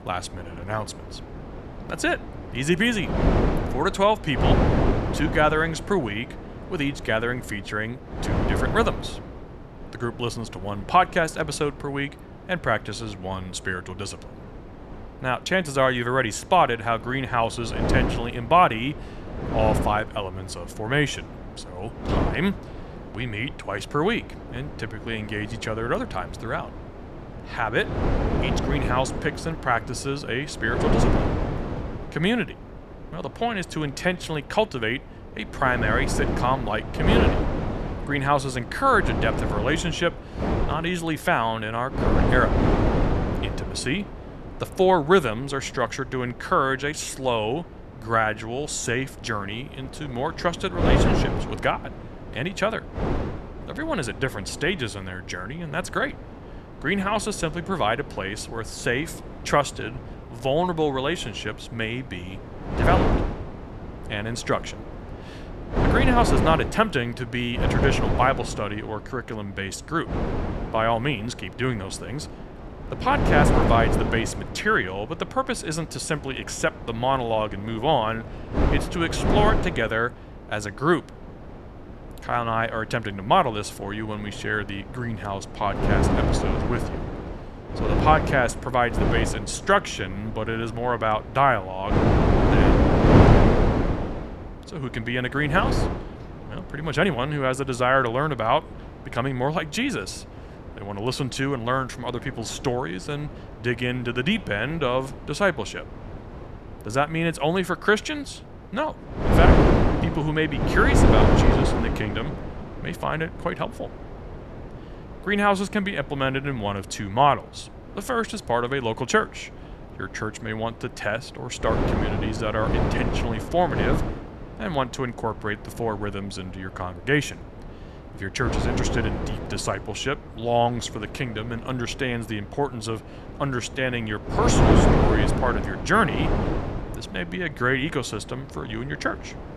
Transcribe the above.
last minute announcements. That's it. Easy peasy. Four to 12 people, two gatherings per week, with each gathering featuring two different rhythms. The group listens to one podcast episode per week and practices one spiritual discipline. Now, chances are you've already spotted how greenhouses intentionally embody all five elements of formation. So, time, we meet twice per week and typically engage each other at other times throughout. Habit, each greenhouse picks and practices a spiritual discipline. Community, well, the point is to intentionally cultivate a primary sitcom like community. Greenhouses encourage a depth of relationship not easily found in our current era. Intimacy, the four rhythms are structured to encourage a slow, gradual, safe journey into more trusted relationships with God and each other. Everyone is at different stages in their journey, and that's great. Greenhouses simply provide a place where safe, trusted, vulnerable relationships may be developed. And instruction A greenhouse is not attempting to be a traditional Bible study or curriculum based group. By all means, keep doing those things. The podcast provides the base material, but the purpose isn't to simply accept the monologue and move on. It's to explore it together as a group. Kyle and I are attempting to model this for you when we share the Greenhouse podcast episodes with you. So the podcast provides the base instruction, but it is more about dialogue than monologue. So, who can be in a greenhouse? Well, pretty much anyone who has a desire to learn about becoming more like Jesus. They want to listen to and learn from other people's stories and dig into the deep end of discipleship. Does that mean it's only for Christians? No. In fact, people who may be curious about Jesus and the kingdom may find it quite helpful. Greenhouses can be implemented in one of two models. The first is part of a local church. Your church may want to test or start communities that are intentionally formative and want to incorporate the four rhythms into your congregation. If your church is interested in deep discipleship, longs for the kingdom, and understands the importance of understanding your personal story as part of your journey, this may be a great ecosystem for you and your church.